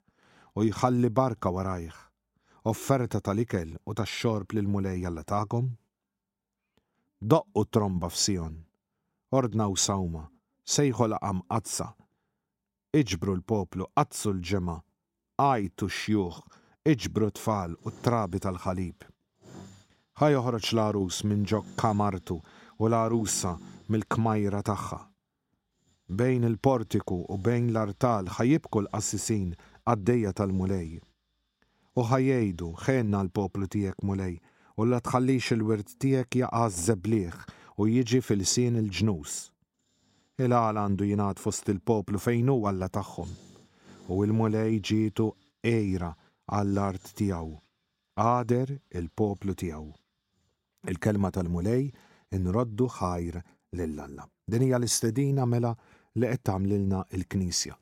u jħalli barka warajħ, offerta tal-ikel u ta' xorb l-mulej għalla taqom? Doq u tromba f-sijon, ordna u sawma, sejħu laqam iġbru l-poplu għadzu l-ġema, għajtu xjuħk, iġbru tfal u trabi tal-ħalib. ħaj uħroċ minn ġokka martu u larusa arusa mill kmajra taħħa. Bejn il-portiku u bejn l-artal ħajibku l-assisin għaddeja tal-mulej. U ħajajdu xenna l-poplu tijek mulej u la tħallix il-wirt tijek jaqqaz zebliħ u jieġi fil-sin il-ġnus. Il-għal għandu jinaħt fost il-poplu fejnu għalla U il-mulej ġietu ejra ع اللارت تياو قادر البوبلو تياو الكلمة المُلاي ان خاير وحاير دنيا الاستدينا ملا نعملها لنا الكنيسة